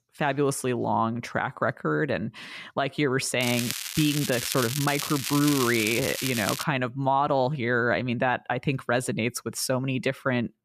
fabulously long track record and like you were saying being the sort of microbrewery, you know, kind of model here, I mean, that I think resonates with so many different